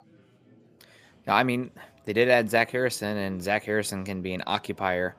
I mean, they did add Zach Harrison, and Zach Harrison can be an occupier.